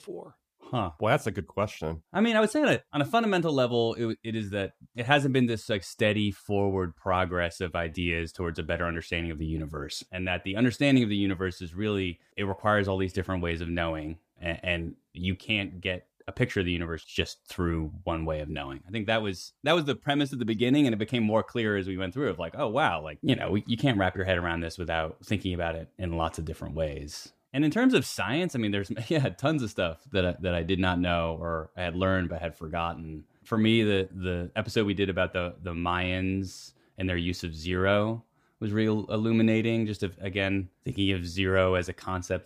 Huh. Well, that's a good question. I mean, I would say that on a fundamental level, it, it is that it hasn't been this like steady forward progress of ideas towards a better understanding of the universe, and that the understanding of the universe is really it requires all these different ways of knowing, and, and you can't get a picture of the universe just through one way of knowing. I think that was that was the premise at the beginning and it became more clear as we went through of like, oh wow, like, you know, we, you can't wrap your head around this without thinking about it in lots of different ways. And in terms of science, I mean, there's yeah, tons of stuff that I, that I did not know or I had learned but had forgotten. For me, the the episode we did about the the Mayans and their use of zero was real illuminating, just of, again, thinking of zero as a concept